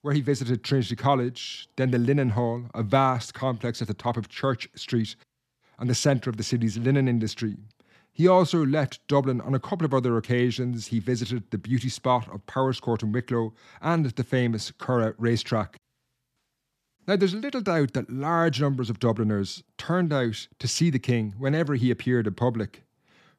Where he visited Trinity College, then the Linen Hall, a vast complex at the top of Church Street and the centre of the city's linen industry. He also left Dublin on a couple of other occasions. He visited the beauty spot of Powers Court in Wicklow and the famous Curra Racetrack. Now, there's little doubt that large numbers of Dubliners turned out to see the King whenever he appeared in public.